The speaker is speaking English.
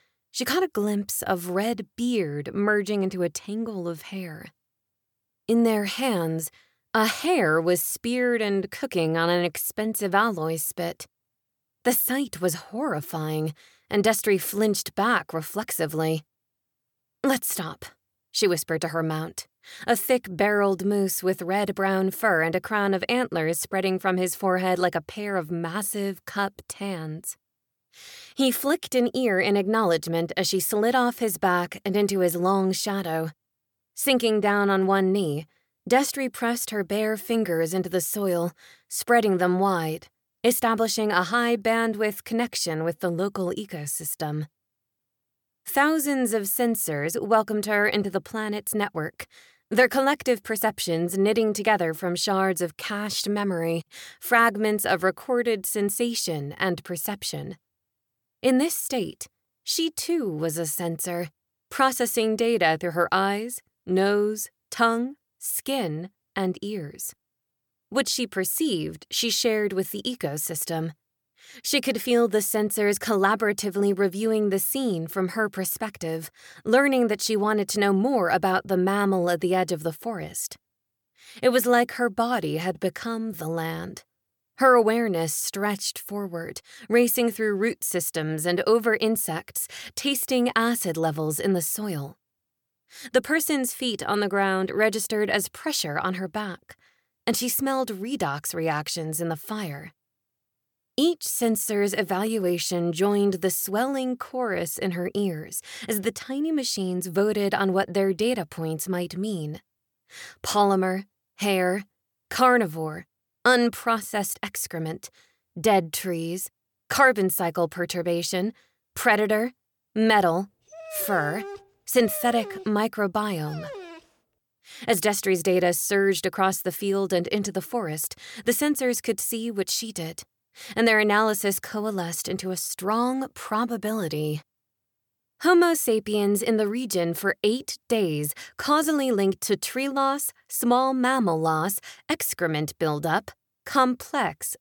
she caught a glimpse of red beard merging into a tangle of hair. In their hands, a hare was speared and cooking on an expensive alloy spit. The sight was horrifying, and Destry flinched back reflexively. Let's stop, she whispered to her mount a thick-barreled moose with red-brown fur and a crown of antlers spreading from his forehead like a pair of massive cup tans. He flicked an ear in acknowledgement as she slid off his back and into his long shadow. Sinking down on one knee, Destry pressed her bare fingers into the soil, spreading them wide, establishing a high-bandwidth connection with the local ecosystem. Thousands of sensors welcomed her into the planet's network, their collective perceptions knitting together from shards of cached memory, fragments of recorded sensation and perception. In this state, she too was a sensor, processing data through her eyes, nose, tongue, skin, and ears. What she perceived, she shared with the ecosystem. She could feel the sensors collaboratively reviewing the scene from her perspective, learning that she wanted to know more about the mammal at the edge of the forest. It was like her body had become the land. Her awareness stretched forward, racing through root systems and over insects, tasting acid levels in the soil. The person's feet on the ground registered as pressure on her back, and she smelled redox reactions in the fire. Each sensor's evaluation joined the swelling chorus in her ears as the tiny machines voted on what their data points might mean polymer, hair, carnivore, unprocessed excrement, dead trees, carbon cycle perturbation, predator, metal, fur, synthetic microbiome. As Destry's data surged across the field and into the forest, the sensors could see what she did. And their analysis coalesced into a strong probability. Homo sapiens in the region for eight days, causally linked to tree loss, small mammal loss, excrement buildup, complex